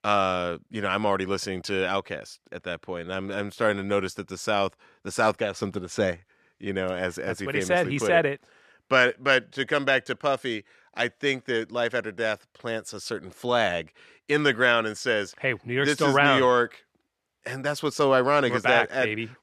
you know, I'm already listening to Outcast at that point. And I'm I'm starting to notice that the South, the South, got something to say. You know, as that's as he, famously he said, he put said it. it. But but to come back to Puffy. I think that life after death plants a certain flag in the ground and says, "Hey, New York, this still is around. New York," and that's what's so ironic is that baby. At,